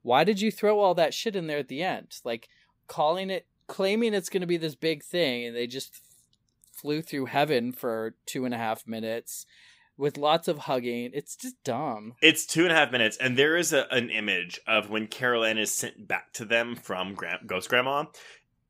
why did you throw all that shit in there at the end? Like, calling it, claiming it's going to be this big thing, and they just f- flew through heaven for two and a half minutes with lots of hugging. It's just dumb. It's two and a half minutes. And there is a- an image of when Carolyn is sent back to them from gra- Ghost Grandma.